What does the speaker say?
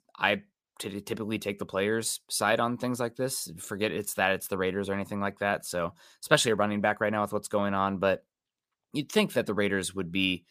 i typically take the player's side on things like this forget it's that it's the raiders or anything like that so especially a running back right now with what's going on but you'd think that the raiders would be